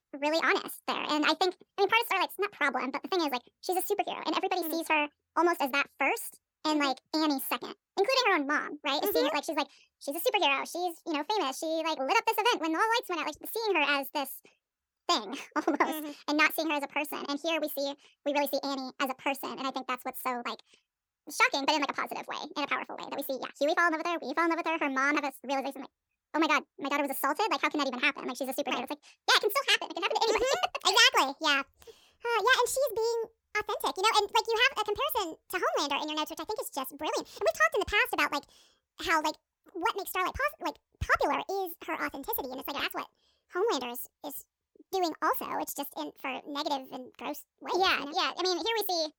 really honest there and i think i mean part of starlight's not problem but the thing is like she's a superhero and everybody mm-hmm. sees her almost as that first and mm-hmm. like annie second including her own mom right is mm-hmm. seeing her like she's like she's a superhero she's you know famous she like lit up this event when all the lights went out like seeing her as this thing almost mm-hmm. and not seeing her as a person and here we see we really see annie as a person and i think that's what's so like shocking but in like a positive way in a powerful way that we see yeah huey fall in love with her we fall in love with her her mom have a realization like oh my god my daughter was assaulted like how can that even happen like she's a superhero right. it's like yeah it can still happen it can happen to anybody mm-hmm. exactly yeah uh yeah and she is being authentic you know and like you have a comparison to homelander in your notes which i think is just brilliant and we've talked in the past about like how like what makes starlight pos- like popular is her authenticity and it's like yeah. that's what homelander is is Doing also, it's just in for negative and gross ways. Yeah. You know? Yeah. I mean, here we see